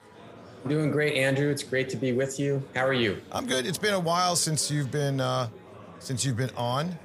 i'm doing great andrew it's great to be with you how are you i'm good it's been a while since you've been uh since you've been on